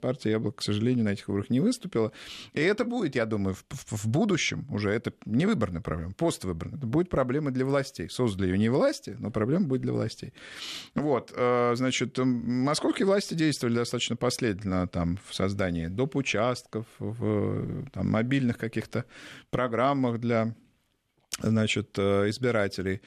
партия Яблоко, к сожалению, на этих выборах не выступила. И это будет, я думаю, в, в, в будущем уже это не выборная проблема, поствыборная, это будет проблема для властей. Создали ее не власти, но проблема будет для властей. Вот, значит, московские власти действовали достаточно последовательно в создании доп-участков, в там, мобильных каких-то программах для значит, избирателей.